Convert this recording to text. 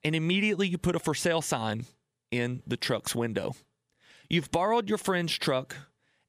and immediately you put a for sale sign in the truck's window. You've borrowed your friend's truck